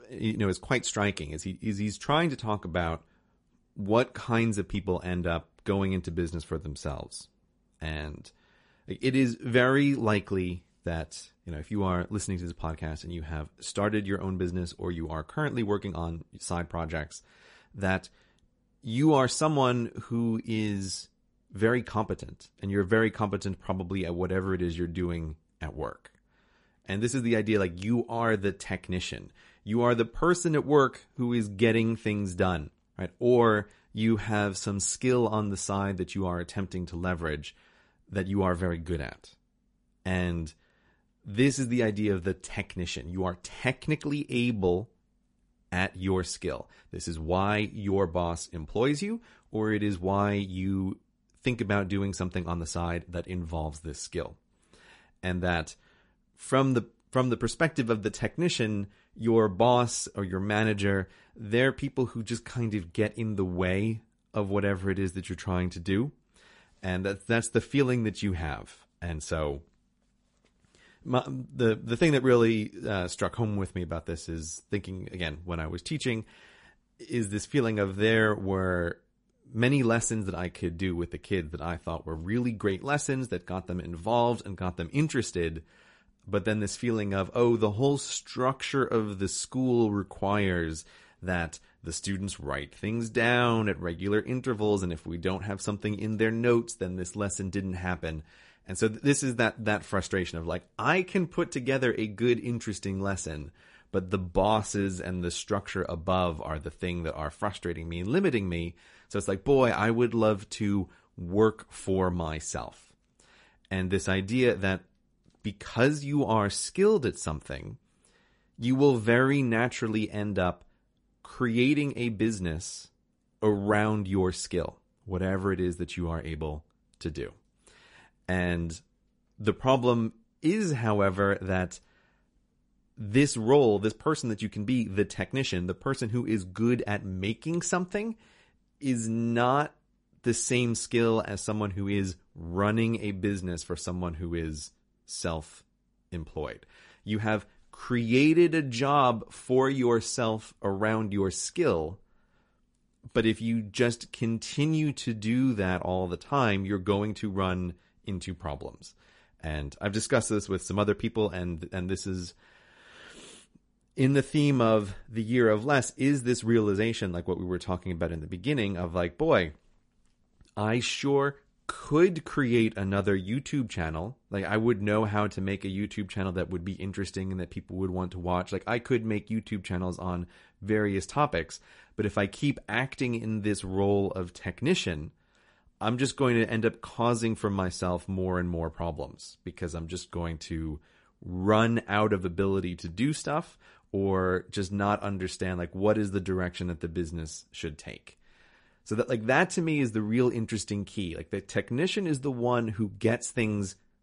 you know, is quite striking. Is he is he's trying to talk about what kinds of people end up going into business for themselves, and it is very likely that you know if you are listening to this podcast and you have started your own business or you are currently working on side projects that. You are someone who is very competent, and you're very competent probably at whatever it is you're doing at work. And this is the idea like, you are the technician. You are the person at work who is getting things done, right? Or you have some skill on the side that you are attempting to leverage that you are very good at. And this is the idea of the technician. You are technically able at your skill. This is why your boss employs you or it is why you think about doing something on the side that involves this skill. And that from the from the perspective of the technician, your boss or your manager, they're people who just kind of get in the way of whatever it is that you're trying to do. And that that's the feeling that you have. And so my, the the thing that really uh, struck home with me about this is thinking again when I was teaching, is this feeling of there were many lessons that I could do with the kids that I thought were really great lessons that got them involved and got them interested, but then this feeling of oh the whole structure of the school requires that the students write things down at regular intervals and if we don't have something in their notes then this lesson didn't happen. And so this is that that frustration of like I can put together a good interesting lesson but the bosses and the structure above are the thing that are frustrating me and limiting me so it's like boy I would love to work for myself. And this idea that because you are skilled at something you will very naturally end up creating a business around your skill whatever it is that you are able to do. And the problem is, however, that this role, this person that you can be, the technician, the person who is good at making something, is not the same skill as someone who is running a business for someone who is self employed. You have created a job for yourself around your skill, but if you just continue to do that all the time, you're going to run into problems. And I've discussed this with some other people and and this is in the theme of the year of less is this realization like what we were talking about in the beginning of like boy I sure could create another YouTube channel like I would know how to make a YouTube channel that would be interesting and that people would want to watch like I could make YouTube channels on various topics but if I keep acting in this role of technician I'm just going to end up causing for myself more and more problems because I'm just going to run out of ability to do stuff or just not understand like what is the direction that the business should take. So that like that to me is the real interesting key. Like the technician is the one who gets things